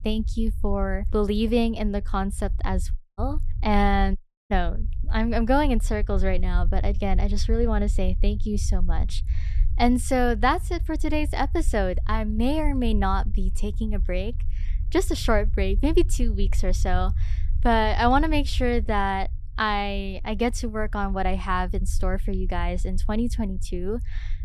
Thank you for believing in the concept as well. And know, I'm, I'm going in circles right now, but again, I just really want to say thank you so much. And so, that's it for today's episode. I may or may not be taking a break, just a short break, maybe two weeks or so, but I want to make sure that. I I get to work on what I have in store for you guys in